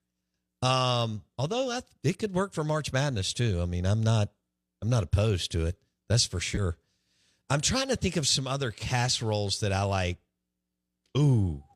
Um, although th- it could work for March Madness too. I mean, I'm not, I'm not opposed to it. That's for sure. I'm trying to think of some other casseroles that I like. Ooh,